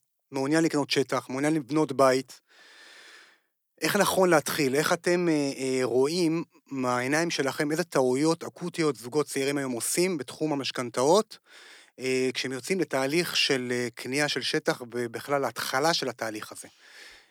מעוניין לקנות שטח מעוניין לבנות בית איך נכון להתחיל איך אתם רואים מהעיניים שלכם, איזה טעויות אקוטיות זוגות צעירים היום עושים בתחום המשכנתאות כשהם יוצאים לתהליך של קנייה של שטח ובכלל ההתחלה של התהליך הזה.